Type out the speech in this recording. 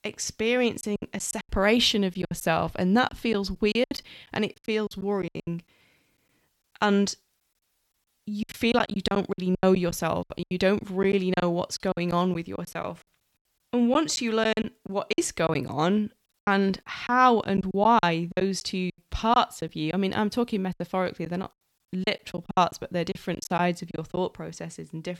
experiencing a separation of yourself, and that feels weird and it feels worrying. And you feel like you don't really know yourself and you don't really know what's going on with yourself. And once you learn what is going on and how and why those two parts of you I mean, I'm talking metaphorically, they're not literal parts, but they're different sides of your thought processes and